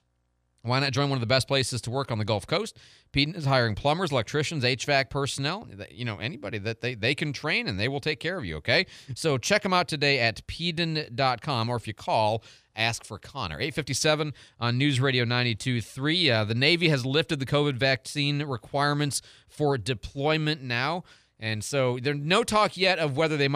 why not join one of the best places to work on the Gulf Coast? Peden is hiring plumbers, electricians, HVAC personnel, you know, anybody that they, they can train and they will take care of you, okay? so check them out today at peden.com or if you call, ask for Connor. 857 on News Radio 92 3. Uh, the Navy has lifted the COVID vaccine requirements for deployment now. And so there's no talk yet of whether they